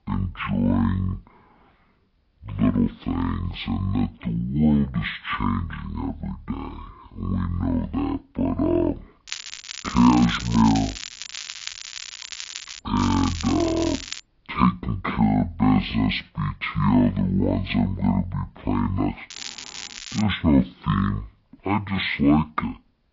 enjoying Little things, and that the world is changing every day, and we know that. But uh, Cashmere and uh, Taking Care of Business BTO, the ones I'm going to be playing next, there's no theme, I just like it.